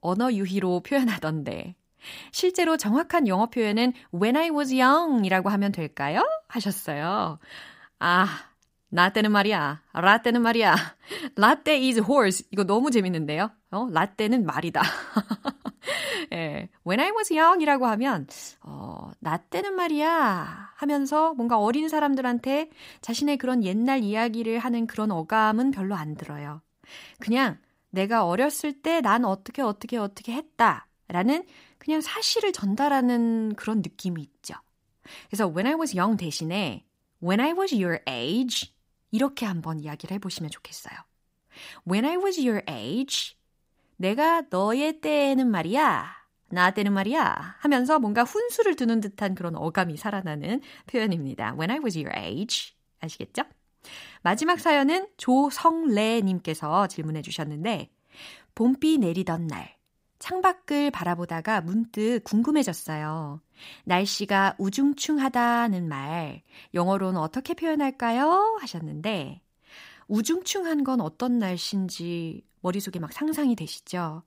언어유희로 표현하던데 실제로 정확한 영어 표현은 when I was young 이라고 하면 될까요? 하셨어요. 아... 나 때는 말이야. 라떼는 말이야. 라떼 is horse. 이거 너무 재밌는데요? 어? 라떼는 말이다. 네. When I was young 이라고 하면, 어나 때는 말이야 하면서 뭔가 어린 사람들한테 자신의 그런 옛날 이야기를 하는 그런 어감은 별로 안 들어요. 그냥 내가 어렸을 때난 어떻게 어떻게 어떻게 했다라는 그냥 사실을 전달하는 그런 느낌이 있죠. 그래서 when I was young 대신에 when I was your age 이렇게 한번 이야기를 해 보시면 좋겠어요. When I was your age 내가 너의 때에는 말이야. 나 때는 말이야 하면서 뭔가 훈수를 두는 듯한 그런 어감이 살아나는 표현입니다. When I was your age 아시겠죠? 마지막 사연은 조성래 님께서 질문해 주셨는데 봄비 내리던 날 창밖을 바라보다가 문득 궁금해졌어요. 날씨가 우중충하다는 말, 영어로는 어떻게 표현할까요? 하셨는데, 우중충한 건 어떤 날씨인지 머릿속에 막 상상이 되시죠?